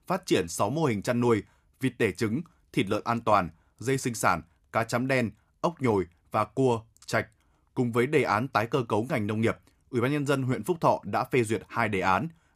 phát triển 6 mô hình chăn nuôi, vịt đẻ trứng, thịt lợn an toàn, dây sinh sản, cá chấm đen, ốc nhồi và cua, trạch. Cùng với đề án tái cơ cấu ngành nông nghiệp, Ủy ban nhân dân huyện Phúc Thọ đã phê duyệt hai đề án: